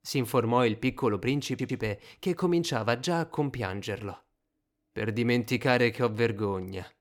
Si informò il piccolo principe che cominciava già a compiangerlo. Per dimenticare che ho vergogna,